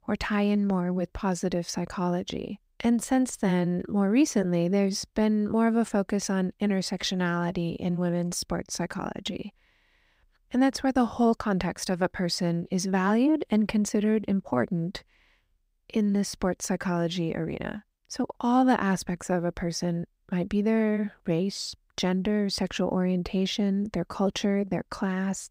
or tie in more with positive psychology. And since then, more recently, there's been more of a focus on intersectionality in women's sports psychology. And that's where the whole context of a person is valued and considered important in the sports psychology arena. So, all the aspects of a person might be their race, gender, sexual orientation, their culture, their class,